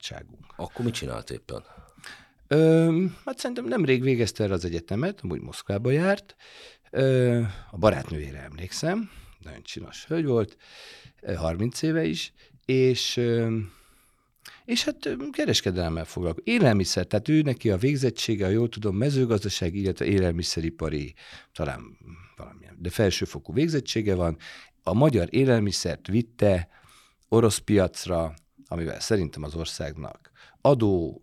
Akkor mit csinált éppen? Ö, hát szerintem nemrég végezte el az egyetemet, amúgy Moszkvába járt. Ö, a barátnőjére emlékszem, nagyon csinos hölgy volt, 30 éve is, és, és hát kereskedelemmel foglalkozik. Élelmiszer, tehát ő neki a végzettsége, ha jól tudom, mezőgazdaság, illetve élelmiszeripari, talán valamilyen, de felsőfokú végzettsége van. A magyar élelmiszert vitte orosz piacra, amivel szerintem az országnak adó,